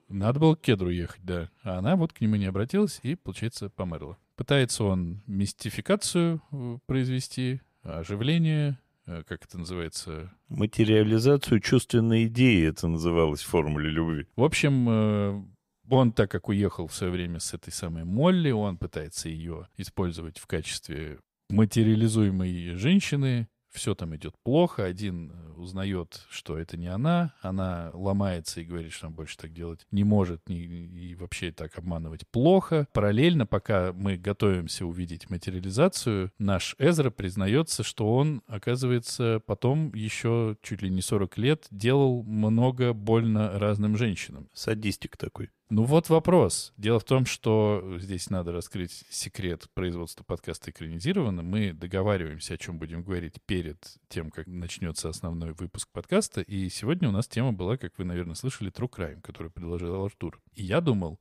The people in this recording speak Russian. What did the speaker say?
Надо было к кедру ехать, да. А она вот к нему не обратилась и, получается, померла. Пытается он мистификацию произвести, оживление, как это называется? Материализацию чувственной идеи, это называлось в формуле любви. В общем, он, так как уехал в свое время с этой самой Молли, он пытается ее использовать в качестве материализуемой женщины. Все там идет плохо. Один узнает, что это не она. Она ломается и говорит, что она больше так делать не может и вообще так обманывать плохо. Параллельно, пока мы готовимся увидеть материализацию, наш Эзра признается, что он, оказывается, потом еще чуть ли не 40 лет делал много больно разным женщинам. Садистик такой. Ну вот вопрос. Дело в том, что здесь надо раскрыть секрет производства подкаста экранизировано. Мы договариваемся, о чем будем говорить перед тем, как начнется основной выпуск подкаста. И сегодня у нас тема была, как вы, наверное, слышали, True Crime, которую предложил Артур. И я думал,